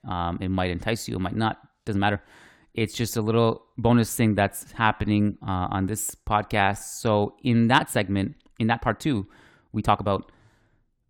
um, it might entice you it might not doesn't matter it's just a little bonus thing that's happening uh, on this podcast so in that segment in that part two we talk about